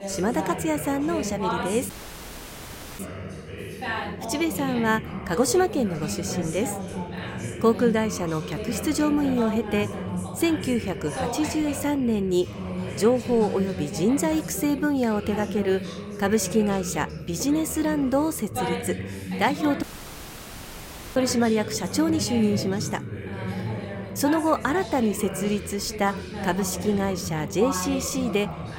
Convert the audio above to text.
島田勝也さんのおしゃべりです。淵部さんは鹿児島県のご出身です。航空会社の客室乗務員を経て、1983年に情報及び人材育成分野を手掛ける株式会社ビジネスランドを設立。代表取締役社長に就任しましまたその後新たに設立した株式会社 JCC で